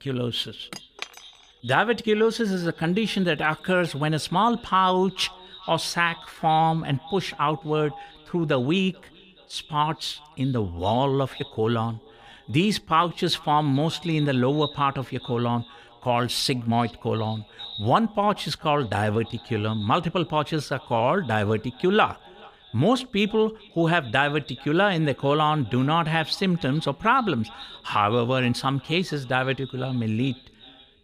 diverticulosis is a condition that occurs when a small pouch or sac form and push outward through the weak spots in the wall of your colon these pouches form mostly in the lower part of your colon called sigmoid colon. One pouch is called diverticulum, multiple pouches are called diverticula. Most people who have diverticula in the colon do not have symptoms or problems. However, in some cases diverticula may lead